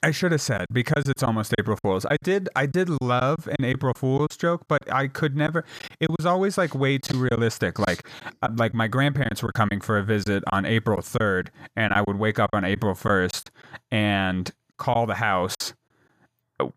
i should have said because it's almost april fool's i did i did love an april fool's joke but i could never it was always like way too realistic like like my grandparents were coming for a visit on april 3rd and i would wake up on april 1st and call the house